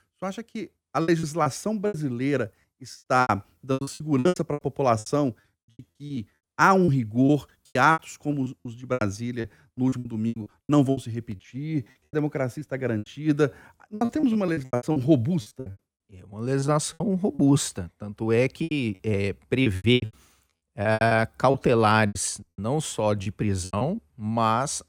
acha que a legislação brasileira está dando segurança para a população? De que há um rigor, que atos como os de Brasília no último domingo não vão se repetir, que a democracia está garantida. Nós temos uma legislação robusta? É uma legislação robusta. Tanto é que é, prevê é, cautelares, não só de prisão, mas